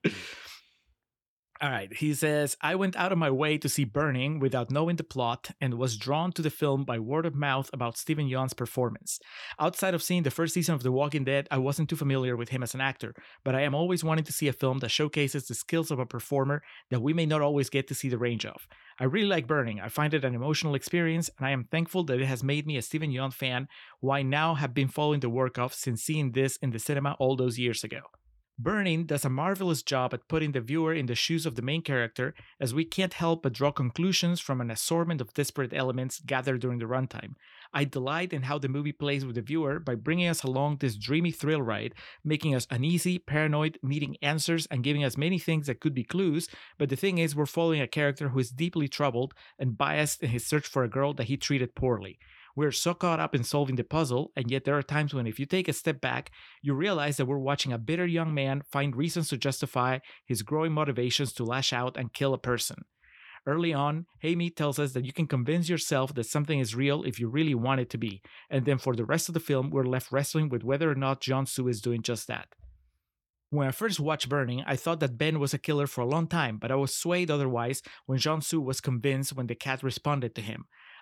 alright he says i went out of my way to see burning without knowing the plot and was drawn to the film by word of mouth about steven yon's performance outside of seeing the first season of the walking dead i wasn't too familiar with him as an actor but i am always wanting to see a film that showcases the skills of a performer that we may not always get to see the range of i really like burning i find it an emotional experience and i am thankful that it has made me a steven yon fan who i now have been following the work of since seeing this in the cinema all those years ago Burning does a marvelous job at putting the viewer in the shoes of the main character, as we can't help but draw conclusions from an assortment of disparate elements gathered during the runtime. I delight in how the movie plays with the viewer by bringing us along this dreamy thrill ride, making us uneasy, paranoid, needing answers, and giving us many things that could be clues, but the thing is, we're following a character who is deeply troubled and biased in his search for a girl that he treated poorly. We're so caught up in solving the puzzle, and yet there are times when, if you take a step back, you realize that we're watching a bitter young man find reasons to justify his growing motivations to lash out and kill a person. Early on, Hayme tells us that you can convince yourself that something is real if you really want it to be, and then for the rest of the film, we're left wrestling with whether or not John Su is doing just that. When I first watched Burning, I thought that Ben was a killer for a long time, but I was swayed otherwise when John Su was convinced when the cat responded to him.